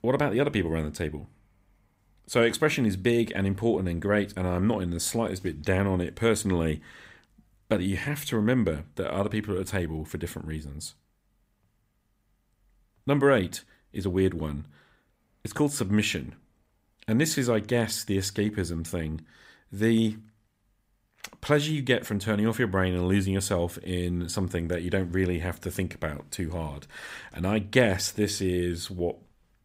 what about the other people around the table? So expression is big and important and great and I'm not in the slightest bit down on it personally, but you have to remember that other people are at the table for different reasons. Number 8 is a weird one. It's called submission. And this is I guess the escapism thing. The Pleasure you get from turning off your brain and losing yourself in something that you don't really have to think about too hard. And I guess this is what